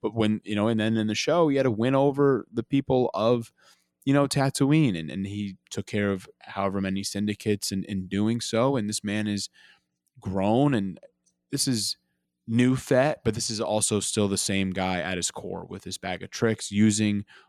but when you know and then in the show he had to win over the people of you know Tatooine, and, and he took care of however many syndicates, and in, in doing so, and this man is grown, and this is new Fett, but this is also still the same guy at his core, with his bag of tricks, using,